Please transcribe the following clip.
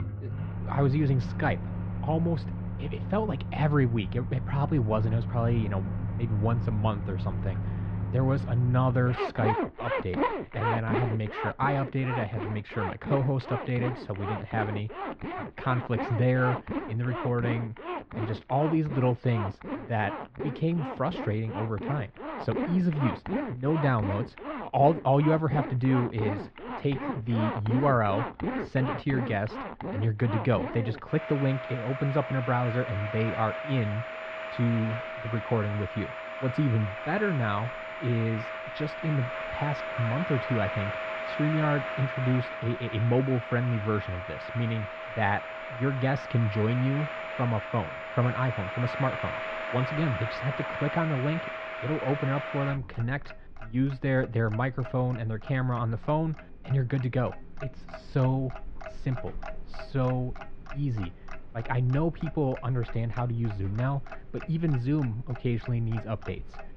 I was using Skype, almost it felt like every week, it, it probably wasn't. It was probably, you know, maybe once a month or something. There was another Skype update. And then I had to make sure I updated. I had to make sure my co host updated so we didn't have any uh, conflicts there in the recording and just all these little things that. Became frustrating over time. So, ease of use, no downloads. All, all you ever have to do is take the URL, send it to your guest, and you're good to go. They just click the link, it opens up in a browser, and they are in to the recording with you. What's even better now is just in the past month or two, I think, StreamYard introduced a, a mobile friendly version of this, meaning that your guests can join you from a phone, from an iPhone, from a smartphone. Once again, they just have to click on the link. It'll open it up for them, connect, use their, their microphone and their camera on the phone, and you're good to go. It's so simple, so easy. Like, I know people understand how to use Zoom now, but even Zoom occasionally needs updates.